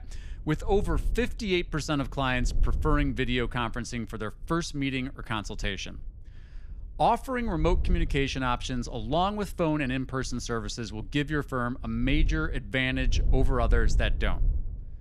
with over 58% of clients preferring video conferencing for their first meeting or consultation. Offering remote communication options along with phone and in person services will give your firm a major advantage over others that don't.